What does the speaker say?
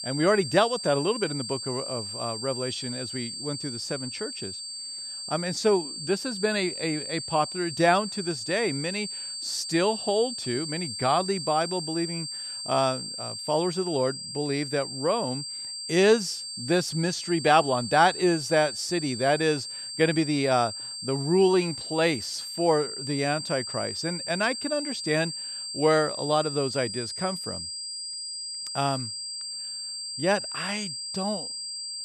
And we already dealt with that a little bit in the book of, of uh, Revelation as we went through the seven churches. Um, and so this has been a, a, a popular, down to this day, many still hold to, many godly Bible believing uh, uh, followers of the Lord believe that Rome is this mystery Babylon. That is that city. That is going to be the, uh, the ruling place for the Antichrist. And, and I can understand where a lot of those ideas come from. Um, yet i don't